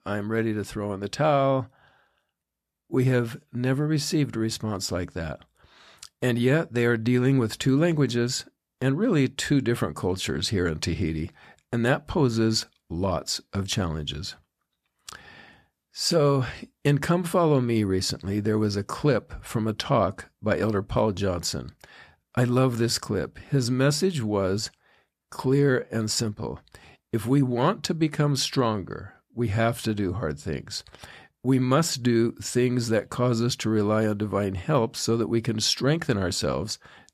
I'm ready to throw in the towel. We have never received a response like that. And yet, they are dealing with two languages and really two different cultures here in Tahiti. And that poses Lots of challenges. So, in Come Follow Me recently, there was a clip from a talk by Elder Paul Johnson. I love this clip. His message was clear and simple. If we want to become stronger, we have to do hard things. We must do things that cause us to rely on divine help so that we can strengthen ourselves